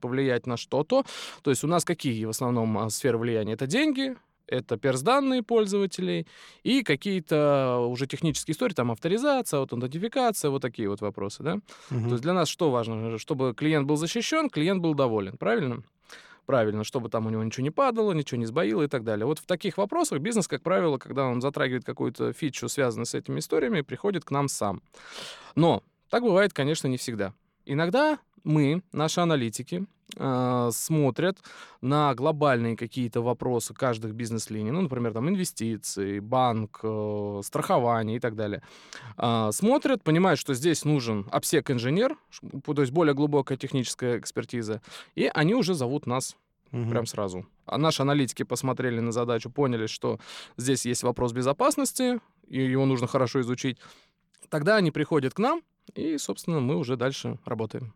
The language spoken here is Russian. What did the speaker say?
повлиять на что-то. То есть у нас какие в основном сферы влияния? Это деньги, это перс данные пользователей и какие-то уже технические истории. Там авторизация, вот вот такие вот вопросы, да. Угу. То есть для нас что важно, чтобы клиент был защищен, клиент был доволен, правильно? правильно, чтобы там у него ничего не падало, ничего не сбоило и так далее. Вот в таких вопросах бизнес, как правило, когда он затрагивает какую-то фичу, связанную с этими историями, приходит к нам сам. Но так бывает, конечно, не всегда. Иногда мы наши аналитики смотрят на глобальные какие-то вопросы каждых бизнес линий, ну, например, там инвестиции, банк, страхование и так далее. Смотрят, понимают, что здесь нужен обсек инженер, то есть более глубокая техническая экспертиза, и они уже зовут нас угу. прям сразу. А наши аналитики посмотрели на задачу, поняли, что здесь есть вопрос безопасности и его нужно хорошо изучить. Тогда они приходят к нам, и, собственно, мы уже дальше работаем